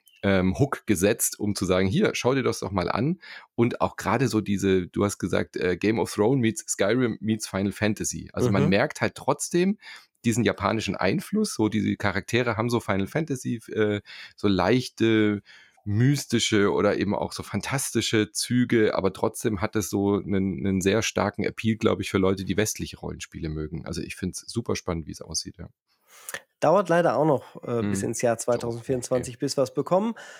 Ähm, Hook gesetzt, um zu sagen, hier, schau dir das doch mal an. Und auch gerade so diese, du hast gesagt, äh, Game of Thrones meets Skyrim meets Final Fantasy. Also mhm. man merkt halt trotzdem diesen japanischen Einfluss, so diese Charaktere haben so Final Fantasy, äh, so leichte mystische oder eben auch so fantastische Züge, aber trotzdem hat das so einen, einen sehr starken Appeal, glaube ich, für Leute, die westliche Rollenspiele mögen. Also ich finde es super spannend, wie es aussieht, ja. Dauert leider auch noch äh, bis ins Jahr 2024, so, okay. bis wir was bekommen.